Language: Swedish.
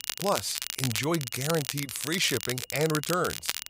Plus, enjoy guaranteed free shipping and returns.